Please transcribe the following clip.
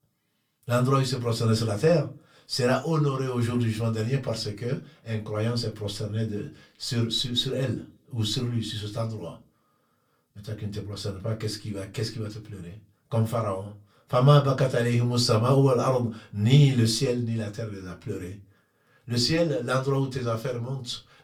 l'endroit où il se prosternait sur la terre sera honoré au jour du jugement dernier parce qu'un croyant s'est prosterné de, sur, sur, sur elle ou sur lui, sur cet endroit. Mais toi qui ne te pas, qu'est-ce qui va te pleurer? Comme Pharaon. Ni le ciel ni la terre ne les a pleurés. Le ciel, l'endroit où tes affaires montent,